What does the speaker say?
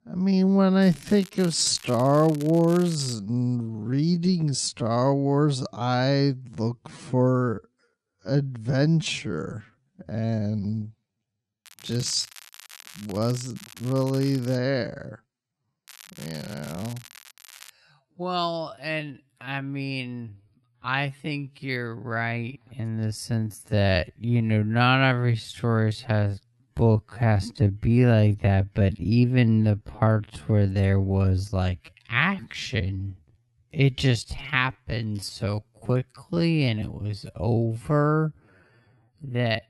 I mean when I think of Star Wars and reading Star Wars, I look for adventure and just wasn't really there, you know? Well, and I mean I think you're right in the sense that, you know, not every story has book has to be like that, but even the parts where there was like action it just happened so quickly and it was over that